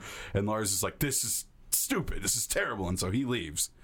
And Lars is like, This is stupid. This is terrible. And so he leaves.